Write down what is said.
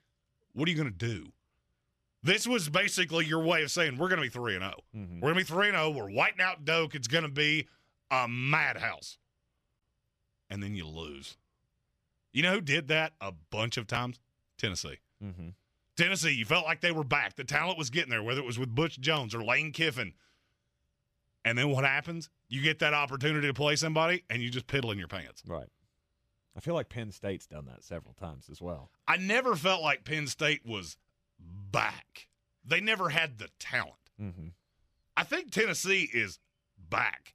What are you going to do? This was basically your way of saying we're going to be 3-0. and mm-hmm. We're going to be 3-0. and We're whiting out Doak. It's going to be a madhouse. And then you lose. You know who did that a bunch of times? Tennessee. Mm-hmm. Tennessee, you felt like they were back. The talent was getting there, whether it was with Butch Jones or Lane Kiffin. And then what happens? You get that opportunity to play somebody and you just piddle in your pants. Right. I feel like Penn State's done that several times as well. I never felt like Penn State was back, they never had the talent. Mm-hmm. I think Tennessee is back.